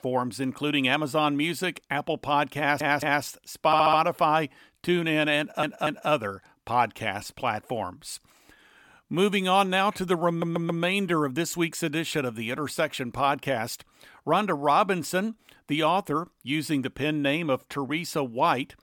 including Amazon Music, Apple Podcasts, Spotify, TuneIn, and other podcast platforms. Moving on now to the remainder of this week's edition of the Intersection Podcast. Rhonda Robinson, the author, using the pen name of Teresa White,